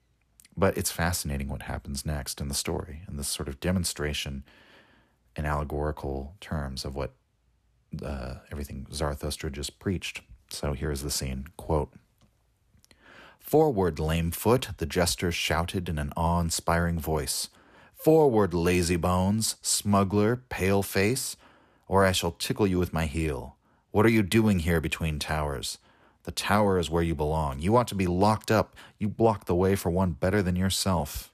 But it's fascinating what happens next in the story and this sort of demonstration in allegorical terms of what. Uh, everything zarathustra just preached so here is the scene quote forward lame foot the jester shouted in an awe-inspiring voice forward lazy bones smuggler pale face or i shall tickle you with my heel what are you doing here between towers the tower is where you belong you want to be locked up you block the way for one better than yourself